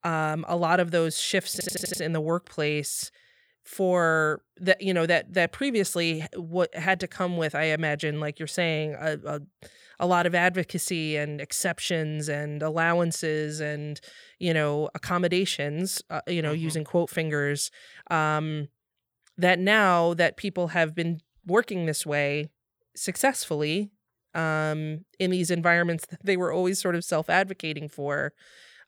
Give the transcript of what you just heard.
um, a lot of those shifts in the workplace. For that, you know that that previously what had to come with, I imagine, like you're saying, a a, a lot of advocacy and exceptions and allowances and you know accommodations, uh, you know, mm-hmm. using quote fingers. Um, that now that people have been working this way successfully um, in these environments, that they were always sort of self advocating for. Uh,